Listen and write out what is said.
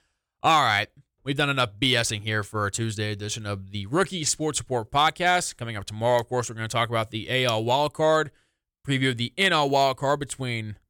all right we've done enough bsing here for a tuesday edition of the rookie sports report podcast coming up tomorrow of course we're going to talk about the al wild card preview of the nl wild card between